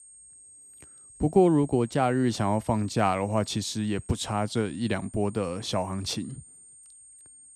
。不过如果假日想要放假的话，其实也不差这一两波的小行情